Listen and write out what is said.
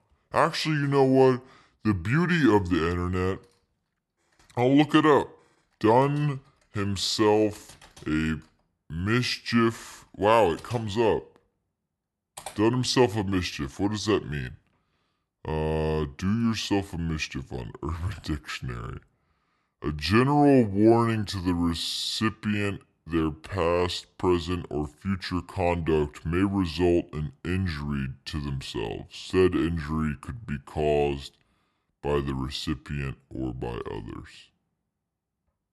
Actually, you know what? The beauty of the internet. Now oh, look it up. Done himself a mischief. Wow, it comes up. Done himself a mischief. What does that mean? Uh, do yourself a mischief on Urban Dictionary. A general warning to the recipient: their past, present, or future conduct may result in injury to themselves. Said injury could be caused by the recipient or by others.